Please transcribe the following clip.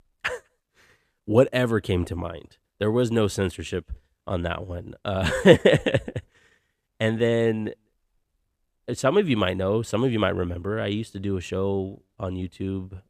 whatever came to mind. There was no censorship on that one. Uh, and then as some of you might know, some of you might remember, I used to do a show on YouTube